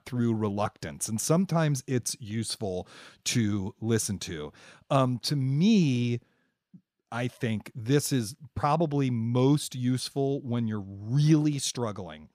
through reluctance and sometimes it's useful to listen to um to me I think this is probably most useful when you're really struggling,